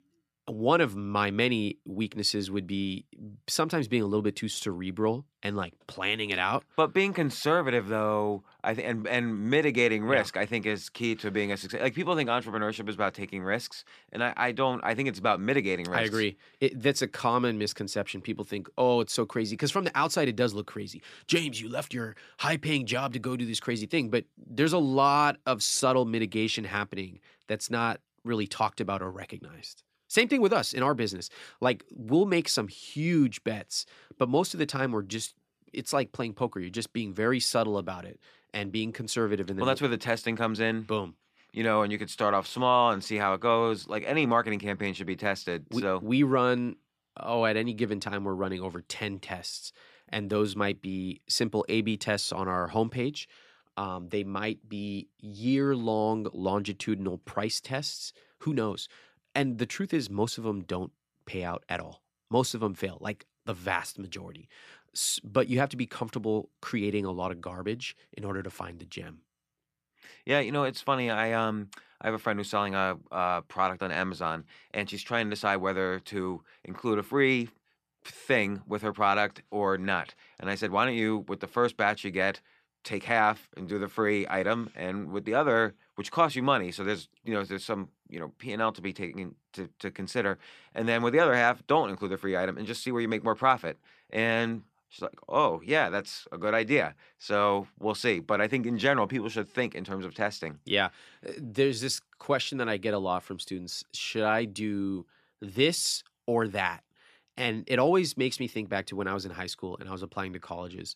one of my many weaknesses would be sometimes being a little bit too cerebral and like planning it out but being conservative though i think and, and mitigating risk yeah. i think is key to being a success like people think entrepreneurship is about taking risks and i, I don't i think it's about mitigating risks. i agree it, that's a common misconception people think oh it's so crazy because from the outside it does look crazy james you left your high-paying job to go do this crazy thing but there's a lot of subtle mitigation happening that's not really talked about or recognized same thing with us in our business. Like, we'll make some huge bets, but most of the time, we're just, it's like playing poker. You're just being very subtle about it and being conservative. In the well, moment. that's where the testing comes in. Boom. You know, and you could start off small and see how it goes. Like, any marketing campaign should be tested. We, so, we run, oh, at any given time, we're running over 10 tests. And those might be simple A B tests on our homepage. Um, they might be year long longitudinal price tests. Who knows? And the truth is, most of them don't pay out at all. Most of them fail, like the vast majority. But you have to be comfortable creating a lot of garbage in order to find the gem. Yeah, you know it's funny. I um I have a friend who's selling a, a product on Amazon, and she's trying to decide whether to include a free thing with her product or not. And I said, why don't you, with the first batch you get take half and do the free item and with the other which costs you money so there's you know there's some you know p to be taken to, to consider and then with the other half don't include the free item and just see where you make more profit and she's like oh yeah that's a good idea so we'll see but i think in general people should think in terms of testing yeah there's this question that i get a lot from students should i do this or that and it always makes me think back to when i was in high school and i was applying to colleges